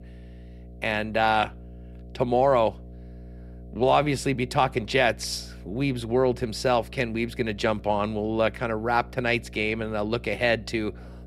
And uh, tomorrow, we'll obviously be talking Jets. Weeb's World himself, Ken Weeb's, going to jump on. We'll uh, kind of wrap tonight's game and uh, look ahead to.